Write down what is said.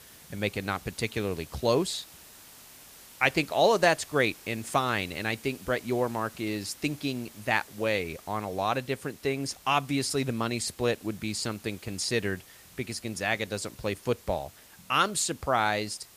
and make it not particularly close. I think all of that's great and fine, and I think Brett Yormark is thinking that way on a lot of different things. Obviously, the money split would be something considered because Gonzaga doesn't play football i'm surprised